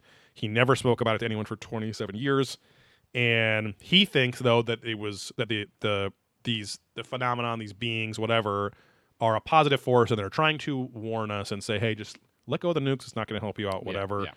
He never spoke about it to anyone for twenty seven years, and he thinks though that it was that the the these the phenomenon these beings whatever are a positive force and they're trying to warn us and say hey just let go of the nukes it's not going to help you out whatever.